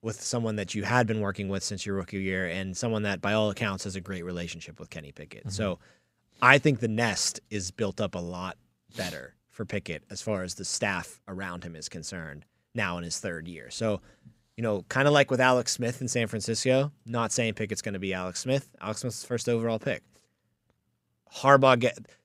with someone that you had been working with since your rookie year and someone that, by all accounts, has a great relationship with Kenny Pickett. Mm-hmm. So I think the Nest is built up a lot better for Pickett as far as the staff around him is concerned now in his third year. So, you know, kind of like with Alex Smith in San Francisco, not saying Pickett's going to be Alex Smith. Alex Smith's first overall pick. Harbaugh get,